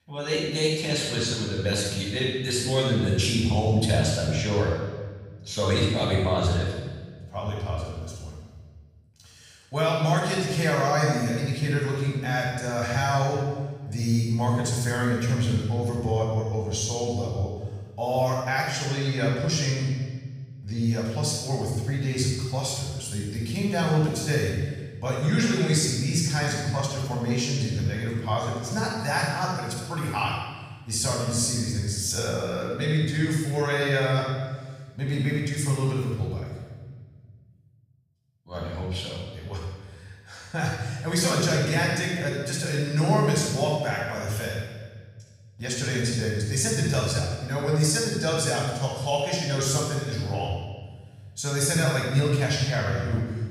well, they, they test with some of the best gear this more than the cheap home test, I'm sure. So he's probably positive. probably positive at this point. Well, market, the KRI, the indicator looking at uh, how the markets are faring in terms of an overbought or oversold level, are actually uh, pushing the uh, plus four with three days of clusters. they They came down a little bit today but usually when we see these kinds of cluster formations either negative or positive it's not that hot but it's pretty hot you're starting yes. to see these things it's uh, maybe due for a uh, maybe maybe due for a little bit of a pullback well i'd hope so it was. and we saw a gigantic uh, just an enormous walk back by the fed yesterday and today we, they sent the doves out you know when they send the doves out to talk hawkish you know something is wrong so they send out like Neil Kashkari, who